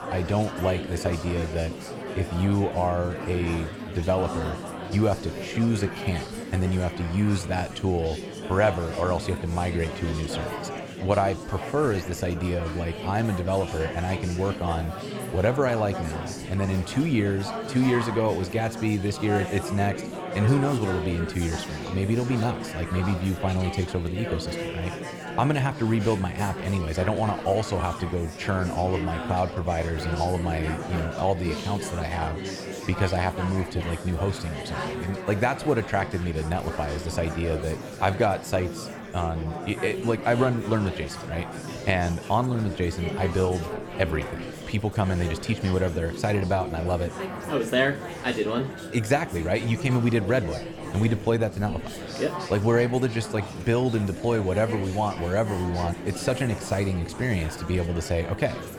i don't like this idea that if you are a developer, you have to choose a camp and then you have to use that tool forever, or else you have to migrate to a new service. What I prefer is this idea of like, I'm a developer and I can work on whatever I like now. And then in two years, two years ago it was Gatsby, this year it's next. And who knows what it'll be in two years from now? Maybe it'll be Nux. Like maybe Vue finally takes over the ecosystem, right? I'm going to have to rebuild my app anyways. I don't want to also have to go churn all of my cloud providers and all of my, you know, all the accounts that I have because I have to move to like new hosting or something. And like that's what attracted me to Netlify is this idea that I've got sites on, it, like I run Learn with Jason, right? And on Learn with Jason, I build everything. People come in, they just teach me whatever they're excited about and I love it. I was there. I did one. Exactly. Right. You came and we did Redwood. And we deploy that to Netlify. Yeah. Like we're able to just like build and deploy whatever we want, wherever we want. It's such an exciting experience to be able to say, okay,